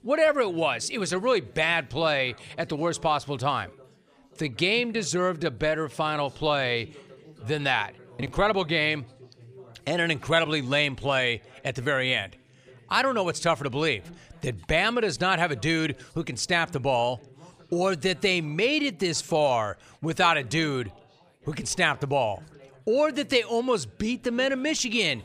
Whatever it was, it was a really bad play at the worst possible time. The game deserved a better final play than that. An incredible game and an incredibly lame play at the very end. I don't know what's tougher to believe that Bama does not have a dude who can snap the ball, or that they made it this far without a dude who can snap the ball, or that they almost beat the men of Michigan